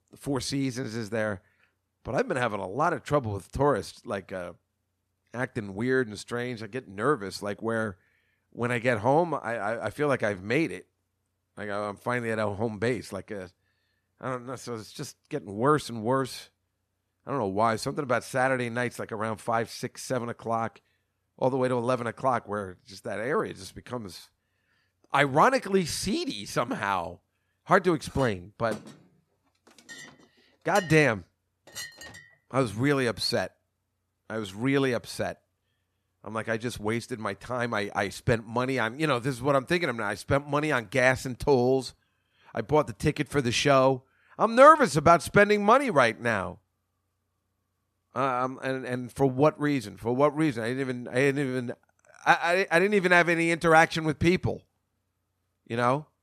four seasons is there but i've been having a lot of trouble with tourists like uh, acting weird and strange i get nervous like where when i get home i, I feel like i've made it like i'm finally at a home base like a, i don't know so it's just getting worse and worse i don't know why something about saturday nights like around five six seven o'clock all the way to 11 o'clock where just that area just becomes ironically seedy somehow. Hard to explain, but goddamn, I was really upset. I was really upset. I'm like, I just wasted my time. I, I spent money on, you know, this is what I'm thinking. Of now. I spent money on gas and tolls. I bought the ticket for the show. I'm nervous about spending money right now. Uh, and and for what reason? For what reason? I didn't even I didn't even I I didn't even have any interaction with people, you know.